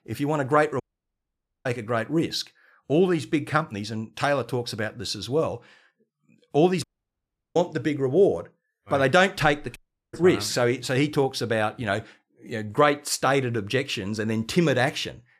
If you want a great reward, to take a great risk. All these big companies, and Taylor talks about this as well, all these want the big reward, but right. they don't take the commensurate risk. So he, so he talks about you know, you know, great stated objections and then timid action.